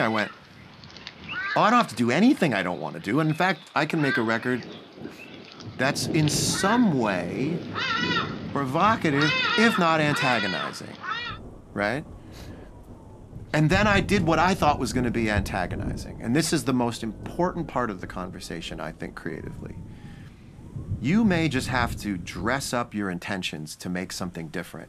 I went, oh, I don't have to do anything I don't want to do. And in fact, I can make a record that's in some way provocative, if not antagonizing, right? And then I did what I thought was gonna be antagonizing. And this is the most important part of the conversation, I think creatively. You may just have to dress up your intentions to make something